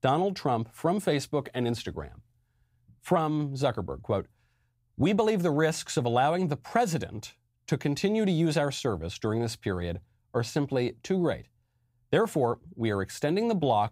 Donald Trump from Facebook and Instagram. From Zuckerberg, quote, We believe the risks of allowing the president to continue to use our service during this period are simply too great. Therefore, we are extending the